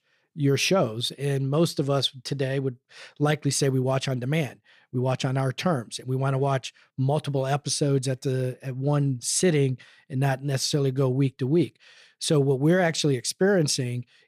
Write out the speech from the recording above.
your shows and most of us today would likely say we watch on demand we watch on our terms and we want to watch multiple episodes at the at one sitting and not necessarily go week to week so what we're actually experiencing